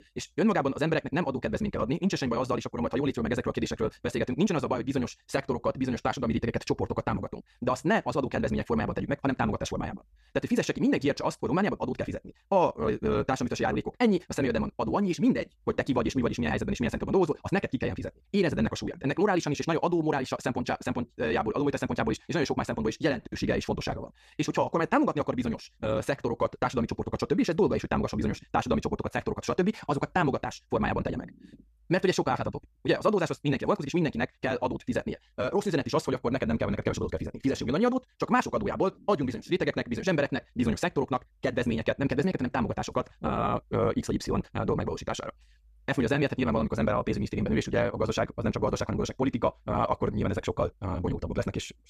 És önmagában az embereknek nem adókedvezményt kell adni, nincsen semmi baj azzal, is, akkor ha majd, ha jól meg ezekről a kérdésekről beszélgetünk, nincsen az a baj, hogy bizonyos szektorokat, bizonyos társadalmi rétegeket, csoportokat támogatunk. De azt ne az adókedvezmények formájában tegyük meg, hanem támogatás formájában. Tehát, hogy fizesse ki, mindenki értse azt, hogy Romániában adót kell fizetni. A, a, a, a társadalmi járulékok ennyi, a személyedben van adó annyi, és mindegy, hogy te ki vagy, és mi vagy, és milyen helyzetben, és milyen szentkörben dolgozol, azt neked ki kelljen fizetni. Érezed ennek a súlyát. Ennek morálisan is, és nagyon adó morális szempontjából, adó szempontjából is, és nagyon sok más szempontból is jelentősége és fontossága van. És hogyha a kormány támogatni akar bizonyos uh, szektorokat, társadalmi csoportokat, stb., és ez dolga is, hogy támogasson bizonyos társadalmi csoportokat, szektorokat, stb., azokat támogatás formájában tegye meg. Mert ugye sokkal átláthatóbb. Ugye az adózás az mindenkire vonatkozik, és mindenkinek kell adót fizetnie. Uh, rossz üzenet is az, hogy akkor neked nem kell, vagy neked kevesebb adót kell fizetni. Fizessünk ugyanannyi adót, csak mások adójából adjunk bizonyos rétegeknek, bizonyos embereknek, bizonyos szektoroknak kedvezményeket, nem kedvezményeket, hanem támogatásokat uh, uh, X vagy Y uh, dolg megvalósítására. Ezt mondja az elmélet, hát nyilván valamikor az ember a pénzügyminisztériumban ül, és ugye a gazdaság az nem csak gazdaság, hanem gazdaság politika, uh, akkor nyilván ezek sokkal uh, bonyolultabbak lesznek, és